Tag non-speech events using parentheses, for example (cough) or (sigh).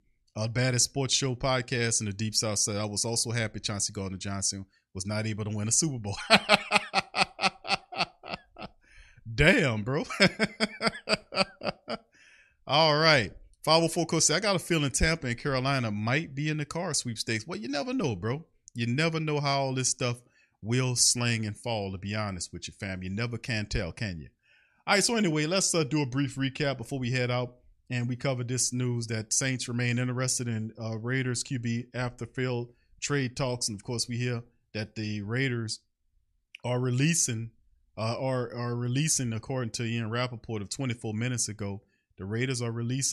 A baddest sports show podcast in the Deep South said, I was also happy Chauncey Gardner Johnson was not able to win a Super Bowl. (laughs) Damn, bro. (laughs) all right. 504 Coach said, I got a feeling Tampa and Carolina might be in the car sweepstakes. Well, you never know, bro. You never know how all this stuff will sling and fall, to be honest with you, fam. You never can tell, can you? All right. So anyway, let's uh, do a brief recap before we head out. And we cover this news that Saints remain interested in uh, Raiders QB after failed trade talks. And of course, we hear that the Raiders are releasing, uh, are are releasing, according to Ian Rappaport of 24 Minutes ago, the Raiders are